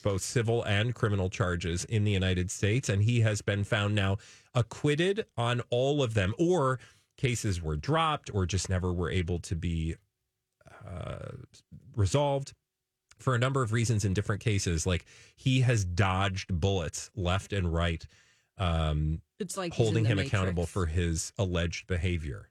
both civil and criminal charges in the United States. And he has been found now acquitted on all of them or cases were dropped or just never were able to be uh, resolved for a number of reasons in different cases like he has dodged bullets left and right um, it's like holding him matrix. accountable for his alleged behavior